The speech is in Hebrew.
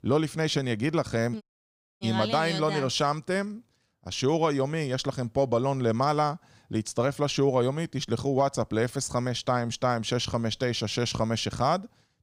לא לפני שאני אגיד לכם, אם עדיין לא יודע. נרשמתם, השיעור היומי, יש לכם פה בלון למעלה, להצטרף לשיעור היומי, תשלחו וואטסאפ ל-0522-659-651,